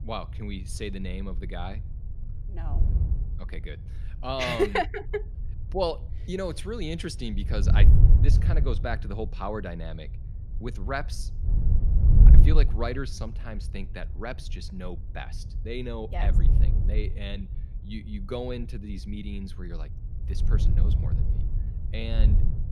wow can we say the name of the guy no okay good um, well you know it's really interesting because i this kind of goes back to the whole power dynamic with reps i feel like writers sometimes think that reps just know best they know yes. everything and they and you you go into these meetings where you're like this person knows more than me and